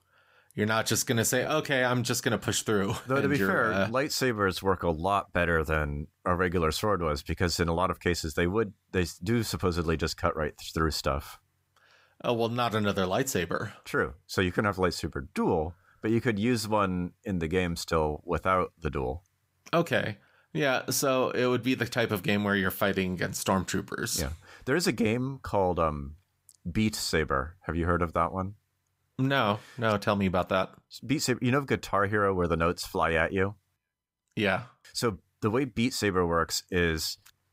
you're not just gonna say, "Okay, I'm just gonna push through." Though to be fair, uh, lightsabers work a lot better than a regular sword was because in a lot of cases they would they do supposedly just cut right through stuff. Oh uh, well, not another lightsaber. True. So you can have a lightsaber duel, but you could use one in the game still without the duel. Okay. Yeah, so it would be the type of game where you're fighting against stormtroopers. Yeah. There is a game called um, Beat Saber. Have you heard of that one? No, no. Tell me about that. Beat Saber. You know of Guitar Hero where the notes fly at you? Yeah. So the way Beat Saber works is